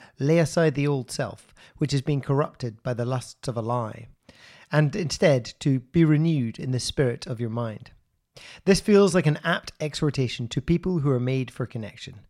lay aside the old self which has been corrupted by the lusts of a lie, and instead to be renewed in the spirit of your mind. This feels like an apt exhortation to people who are made for connection,